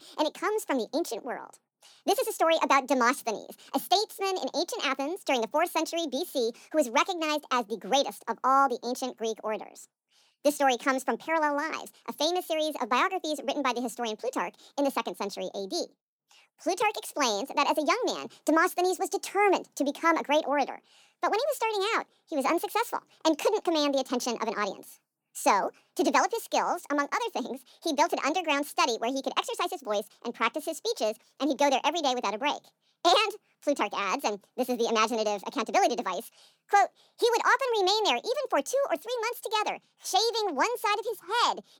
and it comes from the ancient world. This is a story about Demosthenes, a statesman in ancient Athens during the fourth century BC, who was recognized as the greatest of all the ancient Greek orators. This story comes from Parallel Lives, a famous series of biographies written by the historian Plutarch in the second century AD. Plutarch explains that as a young man, Demosthenes was determined to become a great orator but when he was starting out he was unsuccessful and couldn't command the attention of an audience so to develop his skills among other things he built an underground study where he could exercise his voice and practice his speeches and he'd go there every day without a break. and plutarch adds and this is the imaginative accountability device quote he would often remain there even for two or three months together. Shaving one side of his head